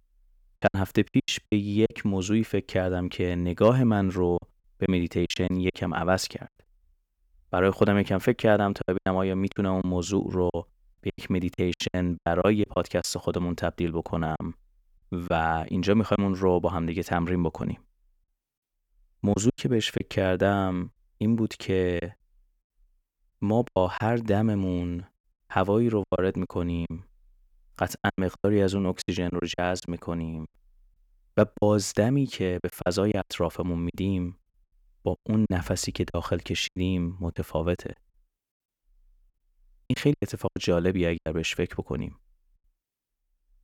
چند هفته پیش به یک موضوعی فکر کردم که نگاه من رو به مدیتیشن یکم عوض کرد برای خودم یکم فکر کردم تا ببینم آیا میتونم اون موضوع رو به یک مدیتیشن برای پادکست خودمون تبدیل بکنم و اینجا میخوایم اون رو با هم دیگه تمرین بکنیم. موضوعی که بهش فکر کردم این بود که ما با هر دممون هوایی رو وارد میکنیم قطعا مقداری از اون اکسیژن رو جذب میکنیم و بازدمی که به فضای اطرافمون میدیم با اون نفسی که داخل کشیدیم متفاوته این خیلی اتفاق جالبی اگر بهش فکر بکنیم